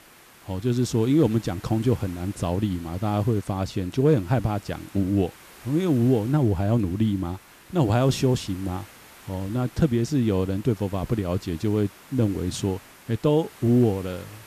。哦，就是说，因为我们讲空就很难着力嘛，大家会发现就会很害怕讲无我，因为无我，那我还要努力吗？那我还要修行吗？哦，那特别是有人对佛法不了解，就会认为说，欸、都无我